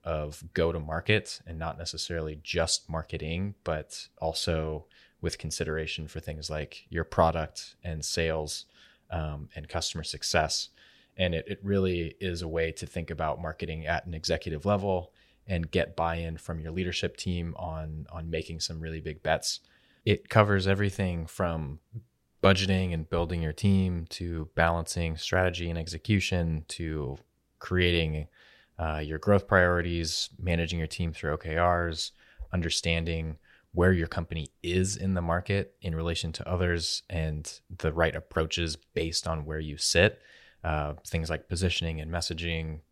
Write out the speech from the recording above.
of go to market, and not necessarily just marketing, but also with consideration for things like your product and sales um, and customer success. And it, it really is a way to think about marketing at an executive level and get buy in from your leadership team on, on making some really big bets. It covers everything from budgeting and building your team to balancing strategy and execution to creating uh, your growth priorities, managing your team through OKRs, understanding where your company is in the market in relation to others and the right approaches based on where you sit. Uh, things like positioning and messaging